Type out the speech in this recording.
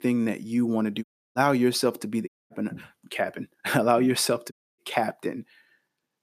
that you want to do allow yourself to be the captain allow yourself to the captain